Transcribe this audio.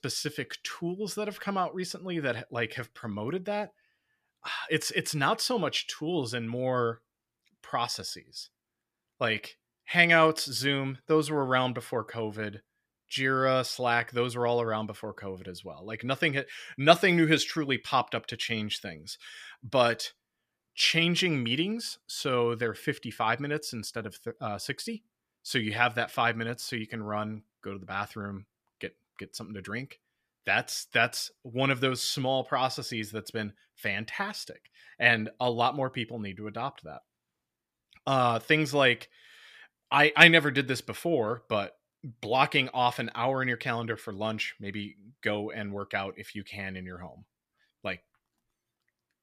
tools that have come out recently that like have promoted that? It's it's not so much tools and more processes, like Hangouts, Zoom. Those were around before COVID. Jira, Slack. Those were all around before COVID as well. Like nothing, ha- nothing new has truly popped up to change things. But changing meetings so they're fifty-five minutes instead of th- uh, sixty. So you have that five minutes, so you can run, go to the bathroom, get get something to drink. That's that's one of those small processes that's been fantastic, and a lot more people need to adopt that. Uh, things like, I I never did this before, but blocking off an hour in your calendar for lunch, maybe go and work out if you can in your home, like